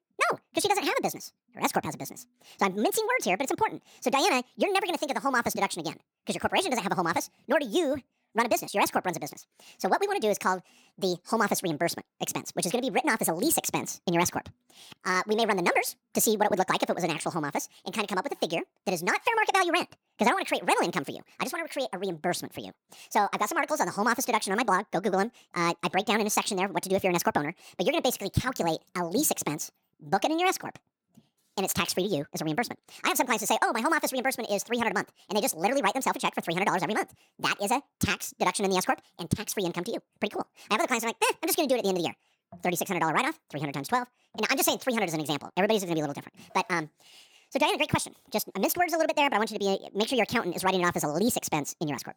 No, because she doesn't have a business. Her S Corp has a business. So, I'm mincing words here, but it's important. So, Diana, you're never going to think of the home office deduction again because your corporation doesn't have a home office, nor do you run a business. Your S Corp runs a business. So, what we want to do is called the home office reimbursement expense, which is going to be written off as a lease expense in your S Corp. Uh, we may run the numbers to see what it would look like if it was an actual home office and kind of come up with a figure that is not fair market value rent. Because I don't want to create rental income for you. I just want to create a reimbursement for you. So I've got some articles on the home office deduction on my blog. Go Google them. Uh, I break down in a section there what to do if you're an S Corp owner. But you're going to basically calculate a lease expense, book it in your S Corp and it's tax-free to you as a reimbursement. I have some clients that say, oh, my home office reimbursement is $300 a month, and they just literally write themselves a check for $300 every month. That is a tax deduction in the S-corp and tax-free income to you. Pretty cool. I have other clients that are like, eh, I'm just going to do it at the end of the year. $3,600 write-off, 300 times 12. And now I'm just saying 300 is an example. Everybody's going to be a little different. but um, So Diana, great question just a minced words a little bit there but i want you to be make sure your accountant is writing it off as a lease expense in your All all